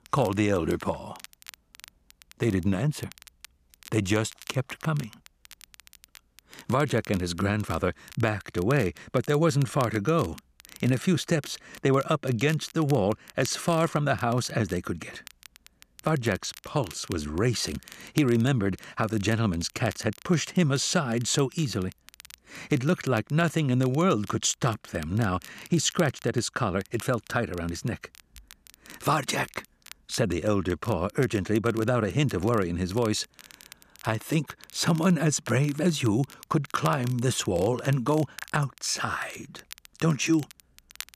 called the elder paw. They didn't answer. They just kept coming. Varjak and his grandfather backed away, but there wasn't far to go. In a few steps, they were up against the wall, as far from the house as they could get. Varjak's pulse was racing. He remembered how the gentleman's cats had pushed him aside so easily. It looked like nothing in the world could stop them now. He scratched at his collar. It felt tight around his neck. Varjak said the elder paw urgently but without a hint of worry in his voice, I think someone as brave as you could climb this wall and go outside, don't you?